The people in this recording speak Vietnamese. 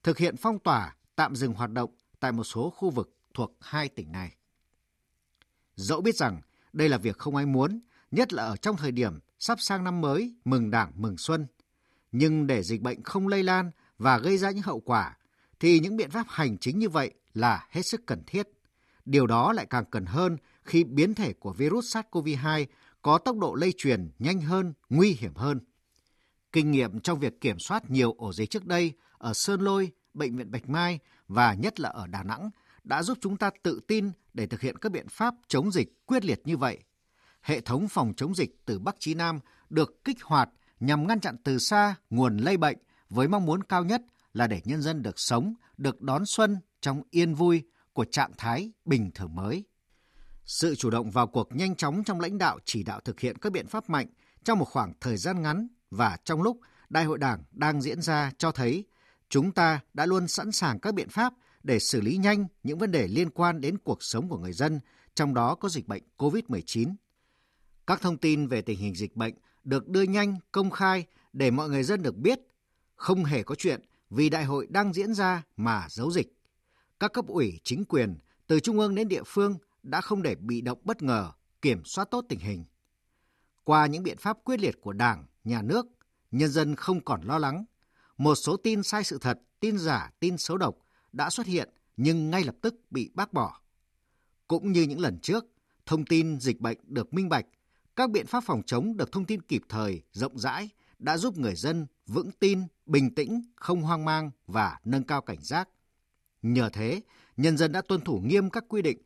thực hiện phong tỏa, tạm dừng hoạt động tại một số khu vực thuộc hai tỉnh này. Dẫu biết rằng đây là việc không ai muốn, nhất là ở trong thời điểm sắp sang năm mới mừng đảng mừng xuân, nhưng để dịch bệnh không lây lan và gây ra những hậu quả, thì những biện pháp hành chính như vậy là hết sức cần thiết. Điều đó lại càng cần hơn khi biến thể của virus SARS-CoV-2 có tốc độ lây truyền nhanh hơn, nguy hiểm hơn. Kinh nghiệm trong việc kiểm soát nhiều ổ dịch trước đây ở Sơn Lôi, bệnh viện Bạch Mai và nhất là ở Đà Nẵng đã giúp chúng ta tự tin để thực hiện các biện pháp chống dịch quyết liệt như vậy. Hệ thống phòng chống dịch từ Bắc chí Nam được kích hoạt nhằm ngăn chặn từ xa nguồn lây bệnh với mong muốn cao nhất là để nhân dân được sống, được đón xuân trong yên vui của trạng thái bình thường mới. Sự chủ động vào cuộc nhanh chóng trong lãnh đạo chỉ đạo thực hiện các biện pháp mạnh trong một khoảng thời gian ngắn và trong lúc đại hội đảng đang diễn ra cho thấy Chúng ta đã luôn sẵn sàng các biện pháp để xử lý nhanh những vấn đề liên quan đến cuộc sống của người dân, trong đó có dịch bệnh Covid-19. Các thông tin về tình hình dịch bệnh được đưa nhanh, công khai để mọi người dân được biết, không hề có chuyện vì đại hội đang diễn ra mà giấu dịch. Các cấp ủy chính quyền từ trung ương đến địa phương đã không để bị động bất ngờ, kiểm soát tốt tình hình. Qua những biện pháp quyết liệt của Đảng, nhà nước, nhân dân không còn lo lắng một số tin sai sự thật tin giả tin xấu độc đã xuất hiện nhưng ngay lập tức bị bác bỏ cũng như những lần trước thông tin dịch bệnh được minh bạch các biện pháp phòng chống được thông tin kịp thời rộng rãi đã giúp người dân vững tin bình tĩnh không hoang mang và nâng cao cảnh giác nhờ thế nhân dân đã tuân thủ nghiêm các quy định